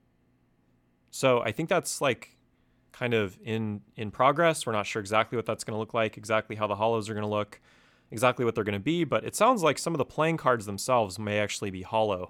so i think that's like kind of in in progress we're not sure exactly what that's going to look like exactly how the hollows are going to look Exactly what they're going to be, but it sounds like some of the playing cards themselves may actually be hollow,